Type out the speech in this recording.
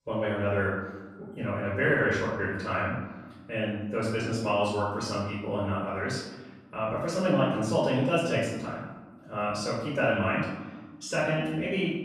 one way or another, you know, in a very very short period of time, and those business models work for some people and not others. Uh, but for something like consulting, it does take some time. Uh, so keep that in mind. Second, maybe